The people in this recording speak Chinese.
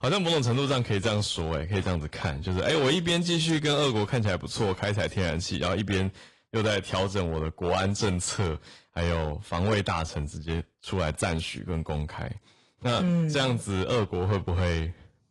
好像某种程度上可以这样说、欸，哎，可以这样子看，就是，哎、欸，我一边继续跟俄国看起来不错，开采天然气，然后一边又在调整我的国安政策，还有防卫大臣直接出来赞许跟公开。那、嗯、这样子，俄国会不会